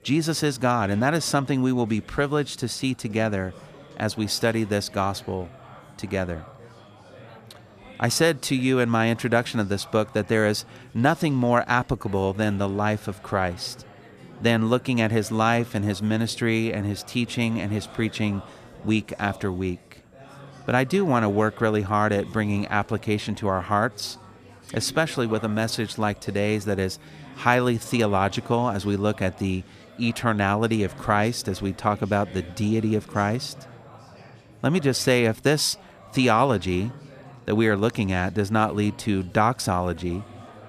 Jesus is God, and that is something we will be privileged to see together as we study this gospel together. I said to you in my introduction of this book that there is nothing more applicable than the life of Christ, than looking at his life and his ministry and his teaching and his preaching week after week. But I do want to work really hard at bringing application to our hearts, especially with a message like today's that is highly theological as we look at the eternality of Christ, as we talk about the deity of Christ. Let me just say if this theology that we are looking at does not lead to doxology,